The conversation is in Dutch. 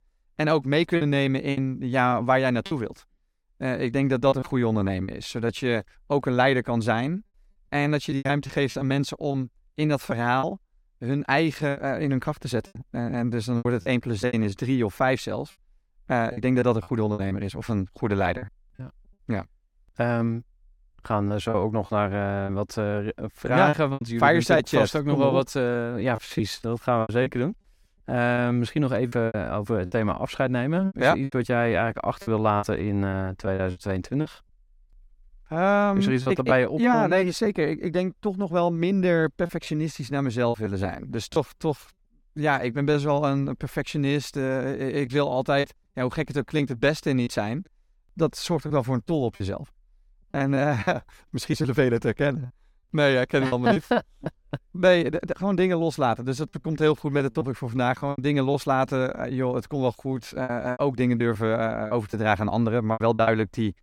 En ook mee kunnen nemen in ja, waar jij naartoe wilt. Uh, ik denk dat dat een goede ondernemer is. Zodat je ook een leider kan zijn. En dat je die ruimte geeft aan mensen om in dat verhaal hun eigen uh, in hun kracht te zetten uh, en dus dan wordt het één plus één is drie of vijf zelfs. Uh, ik denk dat dat een goede ondernemer is of een goede leider. Ja. ja. Um, we gaan zo ook nog naar uh, wat uh, vragen, ja. want ook, je vast ook omhoog. nog wel wat. Uh, ja, precies. Dat gaan we zeker doen. Uh, misschien nog even over het thema afscheid nemen. Is ja. er iets wat jij eigenlijk achter wil laten in uh, 2022. Um, Is er iets wat ik, erbij je opkomt? Ja, nee, zeker. Ik, ik denk toch nog wel minder perfectionistisch naar mezelf willen zijn. Dus toch, toch ja, ik ben best wel een perfectionist. Uh, ik wil altijd, ja, hoe gek het ook klinkt, het beste niet zijn. Dat zorgt ook wel voor een tol op jezelf. En uh, misschien zullen velen het herkennen. Nee, ik we het allemaal niet. nee, d- d- gewoon dingen loslaten. Dus dat komt heel goed met het topic voor vandaag. Gewoon dingen loslaten. Uh, joh, het komt wel goed. Uh, ook dingen durven uh, over te dragen aan anderen. Maar wel duidelijk die...